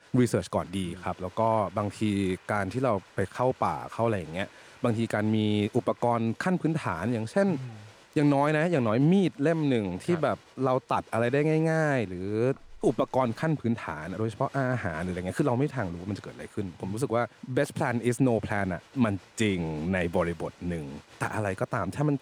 รีเสิร์ชก่อนดีครับแล้วก็บางทีการที่เราไปเข้าป่าเข้าอะไรอย่างเงี้ยบางทีการมีอุปกรณ์ขั้นพื้นฐานอย่างเช่นอย่างน้อยนะอย่างน้อยมีดเล่มหนึ่งที่แบบเราตัดอะไรได้ง่ายๆหรืออุปกรณ์ขั้นพื้นฐานโดยเฉพาะอาหารอะไรเงี้ยคือเราไม่ทางรู้ว่ามันจะเกิดอะไรขึ้นผมรู้สึกว่า best plan is no plan อะมันจริงในบริบทหนึ่งแต่อะไรก็ตามถ้ามัน